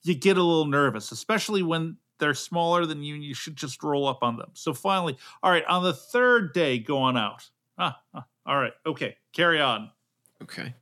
you get a little nervous, especially when they're smaller than you and you should just roll up on them. So finally, all right, on the third day, go on out. Ah, ah, all right, okay, carry on. Okay.